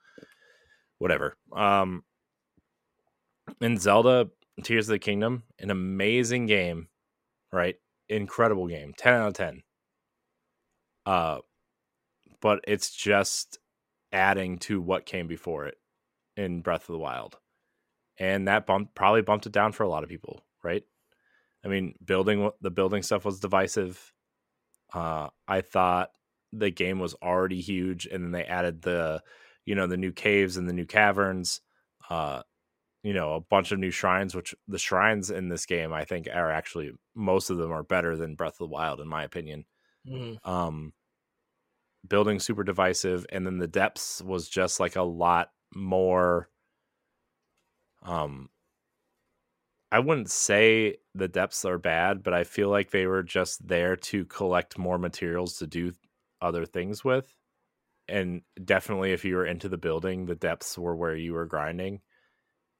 whatever. Um in Zelda Tears of the Kingdom, an amazing game right incredible game ten out of ten uh but it's just adding to what came before it in Breath of the wild, and that bumped probably bumped it down for a lot of people, right I mean building the building stuff was divisive uh I thought the game was already huge, and then they added the you know the new caves and the new caverns uh you know a bunch of new shrines which the shrines in this game I think are actually most of them are better than Breath of the Wild in my opinion mm-hmm. um building super divisive and then the depths was just like a lot more um I wouldn't say the depths are bad but I feel like they were just there to collect more materials to do other things with and definitely if you were into the building the depths were where you were grinding